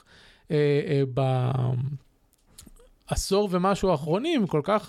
אה, אה, ב- עשור ומשהו האחרונים כל